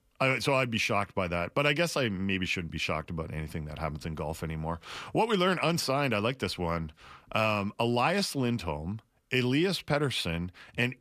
Um, I, so I'd be shocked by that, but I guess I maybe shouldn't be shocked about anything that happens in golf anymore. What we learned unsigned. I like this one. Um, Elias Lindholm, Elias Pedersen, and